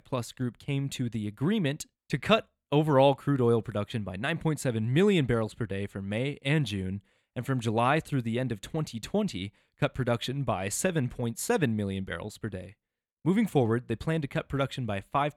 Plus group came to the agreement to cut overall crude oil production by 9.7 million barrels per day for May and June, and from July through the end of 2020, cut production by 7.7 million barrels per day. Moving forward, they plan to cut production by